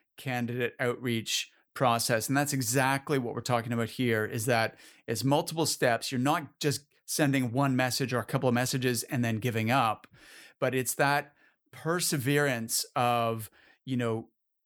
Candidate outreach process, and that's exactly what we're talking about here. Is that it's multiple steps. You're not just sending one message or a couple of messages and then giving up, but it's that perseverance of you know